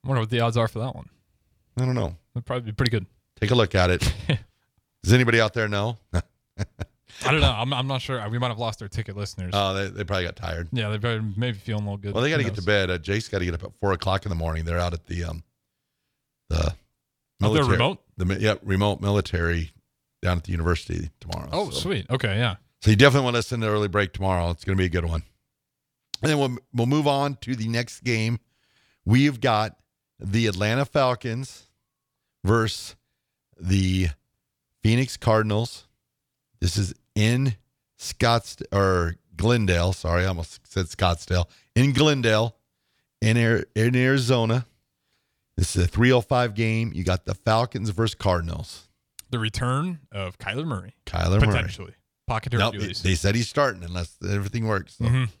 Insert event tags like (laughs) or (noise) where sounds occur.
I Wonder what the odds are for that one. I don't know. it would probably be pretty good. Take a look at it is (laughs) anybody out there know? (laughs) I don't know. I'm, I'm not sure. We might have lost our ticket, listeners. Oh, uh, they, they probably got tired. Yeah, they maybe feeling a little good. Well, they got to get knows? to bed. Uh, jake has got to get up at four o'clock in the morning. They're out at the um, the military. Oh, they're remote. The, yep, yeah, remote military down at the university tomorrow. Oh, so. sweet. Okay, yeah. So you definitely want to listen to early break tomorrow. It's going to be a good one. And then we'll we'll move on to the next game. We've got the Atlanta Falcons versus the Phoenix Cardinals. This is. In Scottsdale or Glendale, sorry, I almost said Scottsdale. In Glendale, in Air, in Arizona, this is a three o five game. You got the Falcons versus Cardinals. The return of Kyler Murray, Kyler potentially. Murray potentially. Pocket nope, it, they said he's starting unless everything works. So. Mm-hmm.